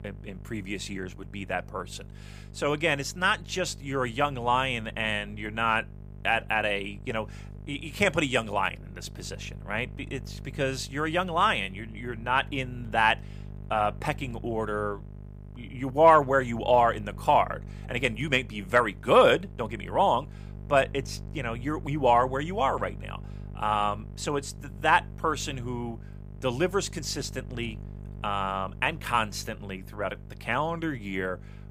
in previous years would be that person. So again, it's not just you're a young lion and you're not at, at a you know you can't put a young lion in this position, right? It's because you're a young lion. You're you're not in that. Uh, pecking order, you are where you are in the card. And again, you may be very good, don't get me wrong, but it's, you know, you're, you are where you are right now. Um, so it's th- that person who delivers consistently um, and constantly throughout the calendar year